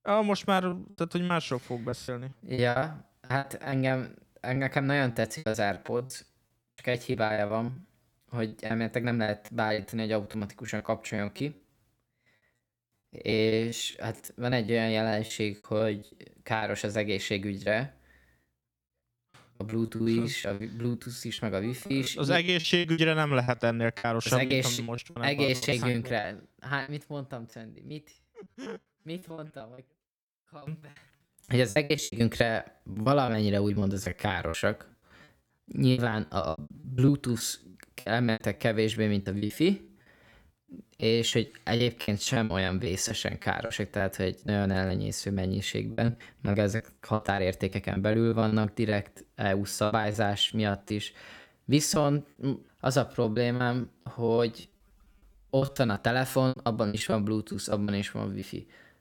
A, most már, tehát hogy mások fog beszélni. Ja, hát engem, engem nagyon tetszik az Airpods, csak egy hibája van, hogy nem lehet beállítani, hogy automatikusan kapcsoljon ki. És hát van egy olyan jelenség, hogy káros az egészségügyre. A bluetooth az is, a vi- bluetooth is, meg a Wi-Fi is. Az egészségügyre nem lehet ennél károsabb, egészs- mint most van. Egészségünkre, az hát mit mondtam, Csöndi? Mit? Mit mondtam? Hogy az egészségünkre valamennyire úgy ezek károsak. Nyilván a bluetooth- Elmentek kevésbé, mint a wi és hogy egyébként sem olyan vészesen károsak, tehát hogy egy nagyon ellenyésző mennyiségben, meg ezek határértékeken belül vannak, direkt EU szabályzás miatt is. Viszont az a problémám, hogy ott van a telefon, abban is van Bluetooth, abban is van Wi-Fi.